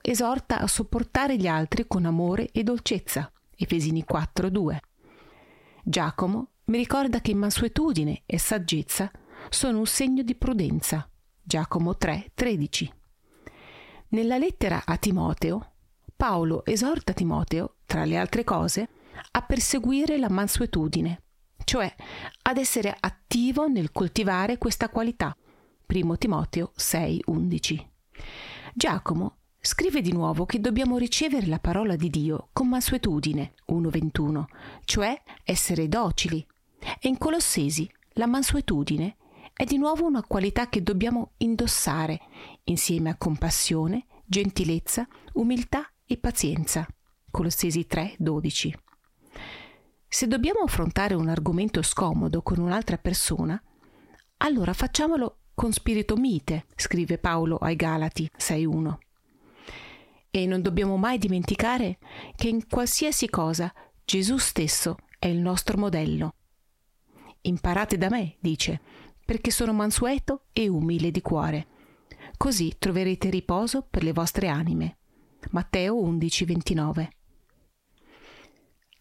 esorta a sopportare gli altri con amore e dolcezza, Efesini 4.2. Giacomo mi ricorda che mansuetudine e saggezza sono un segno di prudenza. Giacomo 3,13. Nella lettera a Timoteo, Paolo esorta Timoteo, tra le altre cose, a perseguire la mansuetudine, cioè ad essere attivo nel coltivare questa qualità. 1 Timoteo 6, 11. Giacomo scrive di nuovo che dobbiamo ricevere la parola di Dio con mansuetudine. 1:21, cioè essere docili. E in Colossesi, la mansuetudine è di nuovo una qualità che dobbiamo indossare insieme a compassione gentilezza, umiltà e pazienza. Colossesi 3:12. Se dobbiamo affrontare un argomento scomodo con un'altra persona, allora facciamolo con spirito mite, scrive Paolo ai Galati 6:1. E non dobbiamo mai dimenticare che in qualsiasi cosa Gesù stesso è il nostro modello. Imparate da me, dice, perché sono mansueto e umile di cuore. Così troverete riposo per le vostre anime. Matteo